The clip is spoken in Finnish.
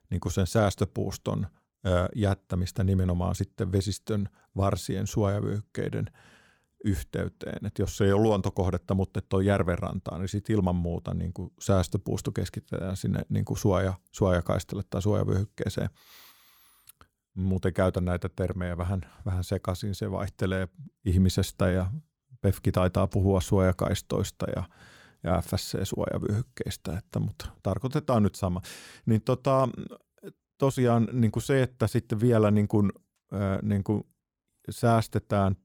niin sen säästöpuuston ää, jättämistä nimenomaan sitten vesistön varsien suojavyöhykkeiden yhteyteen. Et jos se ei ole luontokohdetta, mutta että on järvenrantaa, niin sit ilman muuta niin säästöpuusto keskitetään sinne niin suoja, suojakaistelle tai suojavyöhykkeeseen. Muuten käytän näitä termejä vähän, vähän sekaisin. Se vaihtelee ihmisestä ja Pefki taitaa puhua suojakaistoista ja, ja FSC-suojavyöhykkeistä, mutta tarkoitetaan nyt sama. Niin tota, tosiaan niin se, että sitten vielä niin kuin säästetään